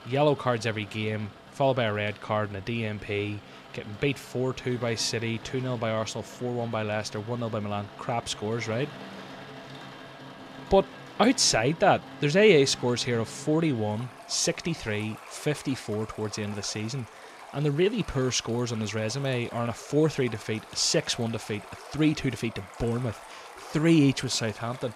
yellow cards every game, followed by a red card and a DMP. Getting beat 4 2 by City, 2 0 by Arsenal, 4 1 by Leicester, 1 0 by Milan. Crap scores, right? But outside that, there's AA scores here of 41, 63, 54 towards the end of the season. And the really poor scores on his resume are in a four-three defeat, a six-one defeat, a three-two defeat to Bournemouth, three each with Southampton.